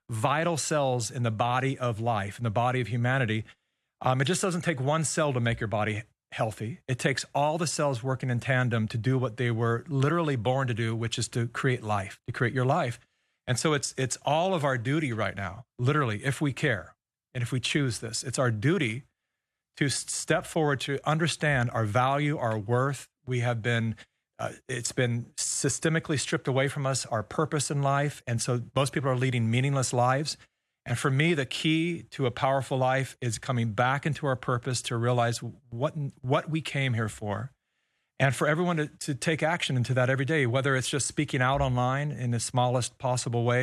vital cells in the body of life, in the body of humanity, um, it just doesn't take one cell to make your body healthy. It takes all the cells working in tandem to do what they were literally born to do, which is to create life, to create your life. And so it's it's all of our duty right now, literally, if we care and if we choose this, it's our duty to step forward to understand our value, our worth we have been uh, it's been systemically stripped away from us our purpose in life and so most people are leading meaningless lives and for me the key to a powerful life is coming back into our purpose to realize what, what we came here for and for everyone to, to take action into that every day whether it's just speaking out online in the smallest possible